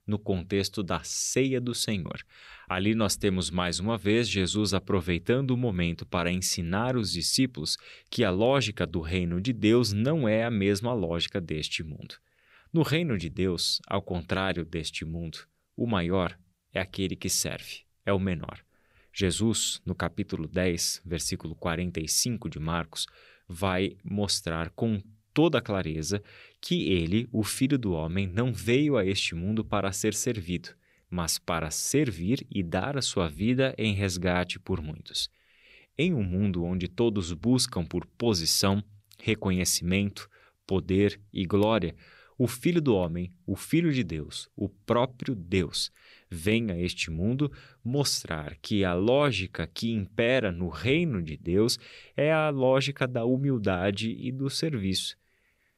no contexto da ceia do Senhor. Ali nós temos mais uma vez Jesus aproveitando o momento para ensinar os discípulos que a lógica do reino de Deus não é a mesma lógica deste mundo. No reino de Deus, ao contrário deste mundo, o maior é aquele que serve. É o menor. Jesus, no capítulo 10, versículo 45 de Marcos, vai mostrar com toda clareza que Ele, o Filho do Homem, não veio a este mundo para ser servido, mas para servir e dar a sua vida em resgate por muitos. Em um mundo onde todos buscam por posição, reconhecimento, poder e glória, o filho do homem, o filho de Deus, o próprio Deus, vem a este mundo mostrar que a lógica que impera no reino de Deus é a lógica da humildade e do serviço.